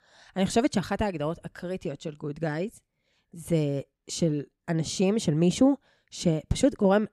אני חושבת שאחת ההגדרות הקריטיות של גוד גייז זה של אנשים, של מישהו שפשוט גורם